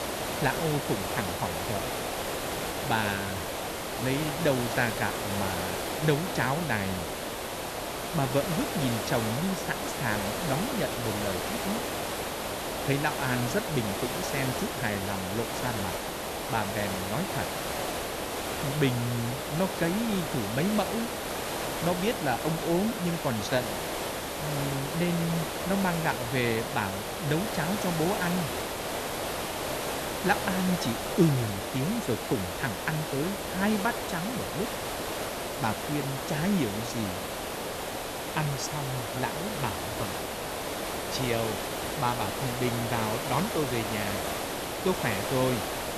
Lão thủng thẳng hỏi vợ. Bà lấy đầu ra gạo mà nấu cháo này bà vợ ngước nhìn chồng như sẵn sàng đón nhận một lời trách móc thấy lão an rất bình tĩnh xen chút hài lòng lộ ra mặt bà bèn nói thật thằng bình nó cấy thử mấy mẫu nó biết là ông ốm nhưng còn giận nên nó mang gạo về bảo nấu cháo cho bố ăn lão an chỉ ừ một tiếng rồi thủng thẳng ăn tới hai bát cháo một lúc bà khuyên trái hiểu gì ăn xong lão bảo vợ. Chiều, bà bảo thông bình vào đón tôi về nhà. Tôi khỏe rồi.